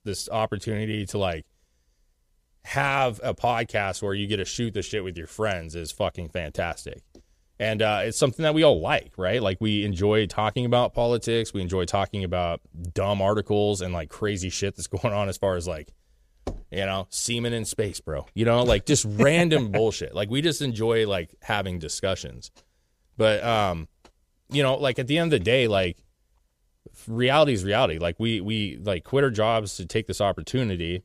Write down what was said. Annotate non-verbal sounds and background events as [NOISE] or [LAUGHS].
this opportunity to like have a podcast where you get to shoot the shit with your friends is fucking fantastic and uh, it's something that we all like right like we enjoy talking about politics we enjoy talking about dumb articles and like crazy shit that's going on as far as like you know semen in space bro you know like just random [LAUGHS] bullshit like we just enjoy like having discussions but um you know like at the end of the day like reality is reality like we we like quit our jobs to take this opportunity